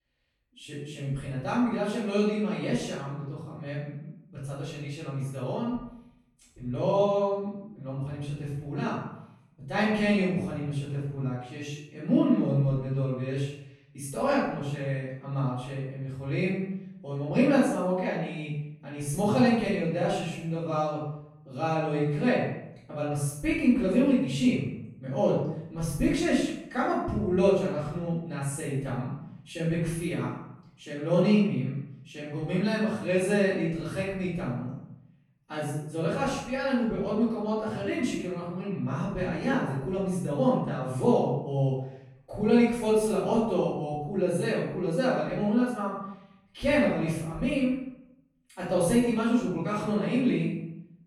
ש, שמבחינתם, בגלל שהם לא יודעים מה יש שם, בתוך, בצד השני של המסדרון, הם לא, הם לא מוכנים לשתף פעולה. מתי הם כן יהיו מוכנים לשתף פעולה? כשיש אמון מאוד מאוד גדול ויש היסטוריה, כמו שאמרת, שהם יכולים, או הם אומרים לעצמם, אוקיי, אני אסמוך עליהם כי אני יודע ששום דבר רע לא יקרה, אבל מספיק עם כלבים רגישים. מאוד. מספיק שיש כמה פעולות שאנחנו נעשה איתם, שהן בכפייה, שהן לא נעימים, שהם גורמים להם אחרי זה להתרחק מאיתנו, אז זה הולך להשפיע עלינו בעוד מקומות אחרים, שכאילו אנחנו אומרים, מה הבעיה? זה כולה מסדרון, תעבור, או כולה לקפוץ לאוטו, או כולה זה, או כולה זה, אבל הם אומרים לעצמם, כן, אבל לפעמים אתה עושה איתי משהו שהוא כל כך לא נעים לי,